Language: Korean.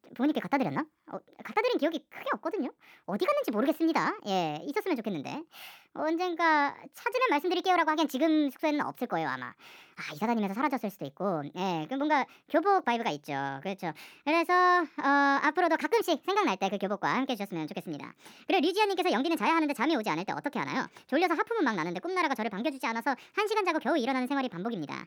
부모님께 갖다 드렸나? 어, 갖다 드린 기억이 크게 없거든요. 어디 갔는지 모르겠습니다. 예 있었으면 좋겠는데. 언젠가 찾으면 말씀드릴게요라고 하기엔 지금 숙소에는 없을 거예요, 아마. 아, 이사 다니면서 사라졌을 수도 있고, 예, 네, 그 뭔가 교복 바이브가 있죠. 그렇죠. 그래서, 어, 앞으로도 가끔씩 생각날 때그 교복과 함께 해주셨으면 좋겠습니다. 그리 그래, 류지아님께서 영디는 자야 하는데 잠이 오지 않을 때 어떻게 하나요? 졸려서 하품은 막 나는데 꿈나라가 저를 반겨주지 않아서 한 시간 자고 겨우 일어나는 생활이 반복입니다.